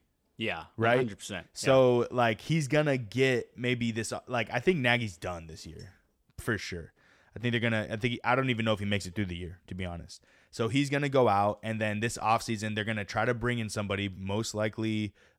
Yeah. Right. 100%. So, yeah. like, he's going to get maybe this. Like, I think Nagy's done this year for sure. I think they're going to I think I don't even know if he makes it through the year to be honest. So he's going to go out and then this offseason they're going to try to bring in somebody most likely